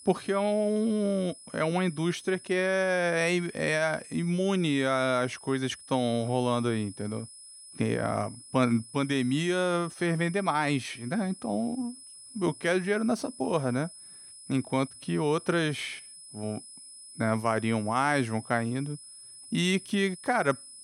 porque é, um, é uma indústria que é, é, é imune às coisas que estão rolando aí, entendeu? E a pan- pandemia fez vender mais. Né? Então, eu quero dinheiro nessa porra, né? Enquanto que outras. Vão... Né, variam mais, vão caindo. E que, cara,